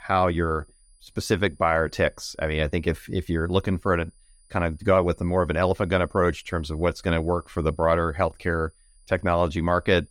how your specific buyer ticks i mean i think if if you're looking for it to kind of go with the more of an elephant gun approach in terms of what's going to work for the broader healthcare technology market